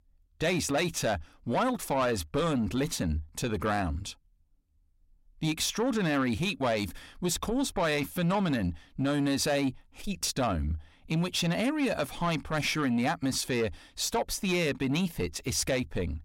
Days later, wildfires burned Lytton to the ground. The extraordinary heat wave was caused by a phenomenon known as a heat dome, in which an area of high pressure in the atmosphere stops the air beneath it escaping.